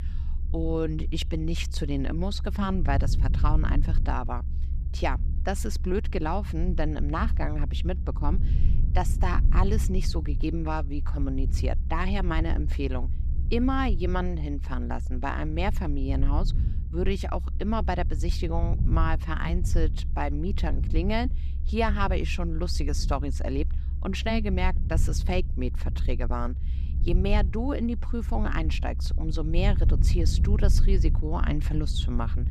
und ich bin nicht zu den Immos gefahren, weil das Vertrauen einfach da war. Tja, das ist blöd gelaufen, denn im Nachgang habe ich mitbekommen, dass da alles nicht so gegeben war, wie kommuniziert. Daher meine Empfehlung: immer jemanden hinfahren lassen bei einem Mehrfamilienhaus würde ich auch immer bei der Besichtigung mal vereinzelt bei Mietern klingeln. Hier habe ich schon lustige Stories erlebt und schnell gemerkt, dass es Fake-Mietverträge waren. Je mehr du in die Prüfung einsteigst, umso mehr reduzierst du das Risiko, einen Verlust zu machen.